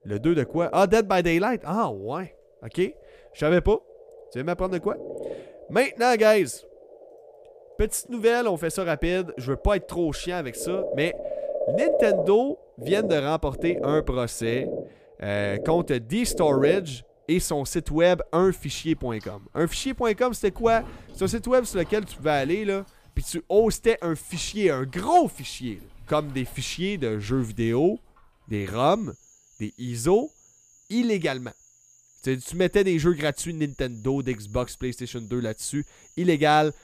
Le 2 de quoi Ah, Dead by Daylight Ah, ouais Ok, je savais pas. Tu veux m'apprendre de quoi? Maintenant, guys, petite nouvelle, on fait ça rapide. Je ne veux pas être trop chiant avec ça, mais Nintendo vient de remporter un procès euh, contre DStorage et son site web, unfichier.com. Unfichier.com, c'était quoi? C'est un site web sur lequel tu pouvais aller, puis tu hostais oh, un fichier, un gros fichier, là, comme des fichiers de jeux vidéo, des ROM, des ISO, illégalement. Tu mettais des jeux gratuits Nintendo, Xbox, PlayStation 2 là-dessus, illégal,